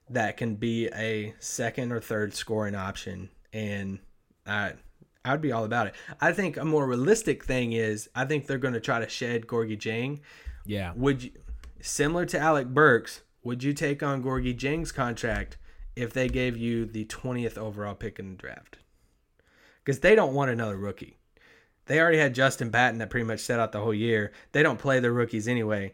that can be a second or third scoring option. And I would be all about it. I think a more realistic thing is, I think they're going to try to shed Gorgie Jang. Yeah. Would you, similar to Alec Burks, would you take on Gorgie Jang's contract if they gave you the 20th overall pick in the draft? Because they don't want another rookie. They already had Justin Batten that pretty much set out the whole year. They don't play their rookies anyway.